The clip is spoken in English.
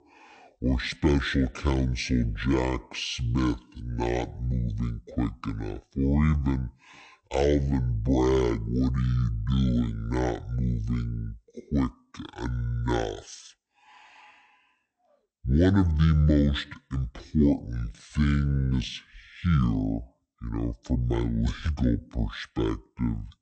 Or special counsel Jack Smith not moving quick enough. Or even Alvin Bragg, what are you doing? Not moving quick enough. One of the most important things here, you know, from my legal perspective,